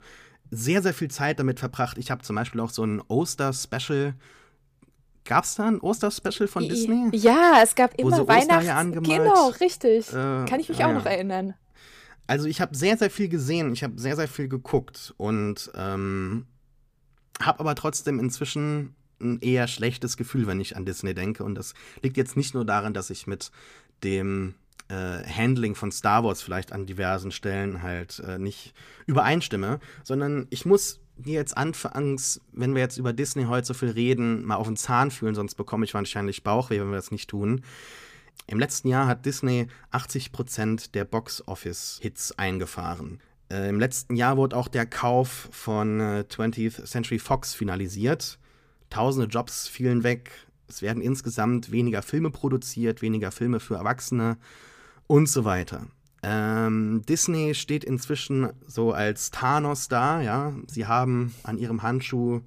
sehr, sehr viel Zeit damit verbracht. Ich habe zum Beispiel auch so ein Oster-Special. Gab es dann Oster-Special von I, Disney? Ja, es gab immer so Weihnachten. Genau, richtig. Äh, Kann ich mich ah, auch ja. noch erinnern. Also, ich habe sehr, sehr viel gesehen, ich habe sehr, sehr viel geguckt und ähm, habe aber trotzdem inzwischen ein eher schlechtes Gefühl, wenn ich an Disney denke. Und das liegt jetzt nicht nur daran, dass ich mit dem äh, Handling von Star Wars vielleicht an diversen Stellen halt äh, nicht übereinstimme, sondern ich muss mir jetzt anfangs, wenn wir jetzt über Disney heute so viel reden, mal auf den Zahn fühlen, sonst bekomme ich wahrscheinlich Bauchweh, wenn wir das nicht tun. Im letzten Jahr hat Disney 80% der Box-Office-Hits eingefahren. Äh, Im letzten Jahr wurde auch der Kauf von äh, 20th Century Fox finalisiert. Tausende Jobs fielen weg. Es werden insgesamt weniger Filme produziert, weniger Filme für Erwachsene und so weiter. Ähm, Disney steht inzwischen so als Thanos da, ja. Sie haben an ihrem Handschuh